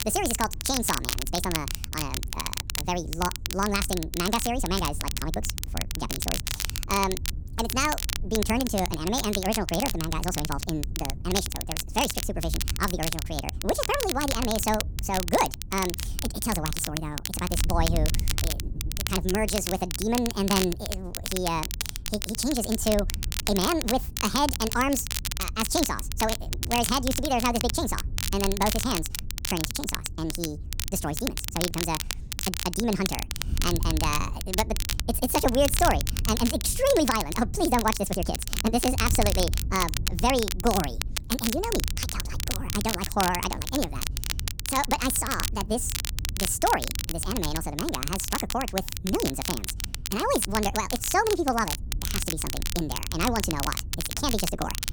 the series is called Chainsaw Man. It's based on a on a uh, a very lo- long lasting manga series. So manga is like comic books for Japanese stories, um, and it's now. Being turned into an anime, and the original creator of the manga is also involved in the animation. So there was very strict supervision of the original creator, which is probably why the anime is so so good. Um, it, it tells a wacky story though. It's about this boy who it, it kind of merges with a demon, and then it, he uh, he he changes into a man with a head and arms. Uh, as chainsaws. So it, it, where his head used to be there is now this big chainsaw. and then both his hands turn into chainsaws and he destroys demons. So he becomes a, a, a demon hunter and, and uh, but, but it's it's such a weird story and, and extremely violent. Oh, please don't watch this with your kids. And this is absolutely uh, very gory. And and you know me, I don't like gore. I don't like horror. I don't like any of that. So, but I saw that this, this story, this anime, and also the manga has struck a chord with millions of fans. And I always wonder well, if so many people love it, there has to be something in there. And I want to know what. It's, it can't be just the gore.